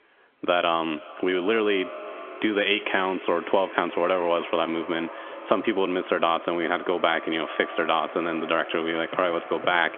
that um we would literally do the eight counts or twelve counts or whatever it was for that movement. Some people would miss their dots and we'd have to go back and you know fix their dots and then the director would be like, all right, let's go back.